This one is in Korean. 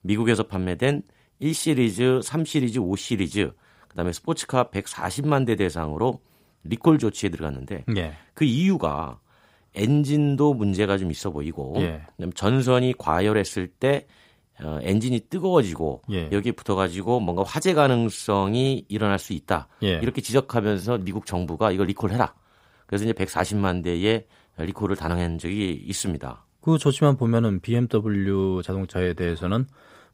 미국에서 판매된 1 시리즈, 3 시리즈, 5 시리즈 그다음에 스포츠카 140만 대 대상으로 리콜 조치에 들어갔는데 네. 그 이유가 엔진도 문제가 좀 있어 보이고 네. 그다음에 전선이 과열했을 때 엔진이 뜨거워지고 네. 여기 붙어가지고 뭔가 화재 가능성이 일어날 수 있다 네. 이렇게 지적하면서 미국 정부가 이걸 리콜해라 그래서 이제 140만 대에 리콜을 단행한 적이 있습니다. 그 조치만 보면은 BMW 자동차에 대해서는